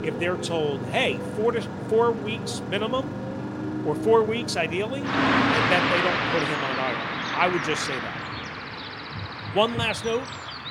if they're told, hey, four, to, four weeks minimum, or four weeks ideally, and that they don't put him on IR. I would just say that. One last note